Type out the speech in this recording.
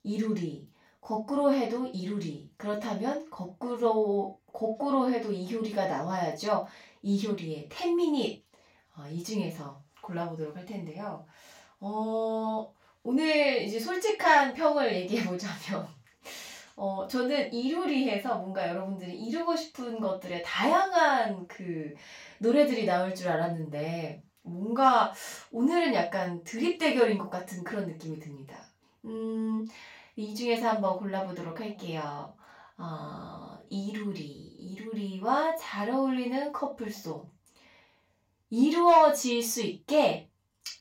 이루리 거꾸로 해도 이루리 그렇다면 거꾸로 거꾸로 해도 이효리가 나와야죠. 이효리의 텐미닛 어, 이 중에서 골라보도록 할 텐데요. 어, 오늘 이제 솔직한 평을 얘기해 보자면, 저는 이루리에서 뭔가 여러분들이 이루고 싶은 것들의 다양한 그 노래들이 나올 줄 알았는데 뭔가 오늘은 약간 드립 대결인 것 같은 그런 느낌이 듭니다. 음, 이 중에서 한번 골라보도록 할게요. 어, 이루리, 이루리와 잘 어울리는 커플송. 이루어질 수 있게